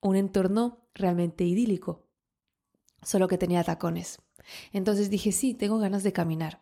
Un entorno realmente idílico. Solo que tenía tacones. Entonces dije, sí, tengo ganas de caminar.